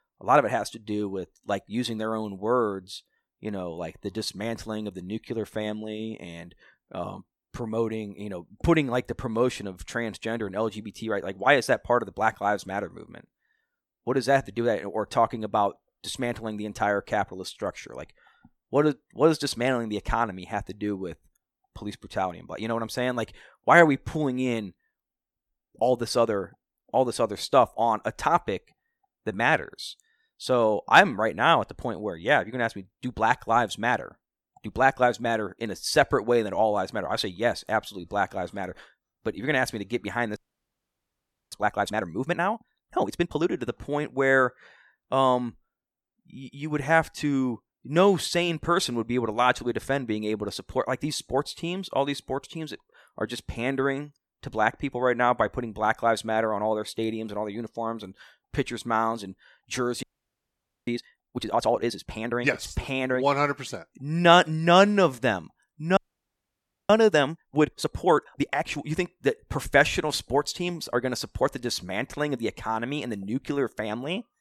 A lot of it has to do with like using their own words, you know, like the dismantling of the nuclear family and uh, promoting, you know, putting like the promotion of transgender and LGBT. Right? Like, why is that part of the Black Lives Matter movement? What does that have to do with that? Or talking about dismantling the entire capitalist structure, like. What does what dismantling the economy have to do with police brutality and black, You know what I'm saying? Like, why are we pulling in all this other all this other stuff on a topic that matters? So I'm right now at the point where, yeah, if you're going to ask me, do Black Lives Matter? Do Black Lives Matter in a separate way than all lives matter? I say yes, absolutely, Black Lives Matter. But if you're going to ask me to get behind this Black Lives Matter movement now, no, it's been polluted to the point where um, y- you would have to. No sane person would be able to logically defend being able to support, like these sports teams, all these sports teams that are just pandering to black people right now by putting Black Lives Matter on all their stadiums and all their uniforms and pitchers' mounds and jerseys, which is that's all it is is pandering. Yes. It's pandering. 100%. No, none of them, none of them would support the actual, you think that professional sports teams are going to support the dismantling of the economy and the nuclear family?